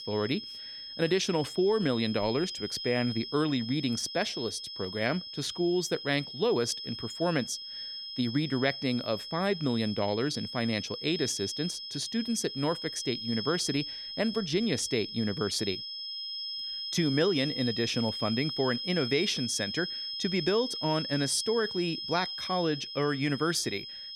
An additional $4 million to expand the Early Reading Specialists Program to schools that rank lowest in performance the redirecting of 5 million dollars in financial aid assistance to students at Norfolk State University and Virginia State University 2 million in additional funding for an innovation center to be built on an historically black college or university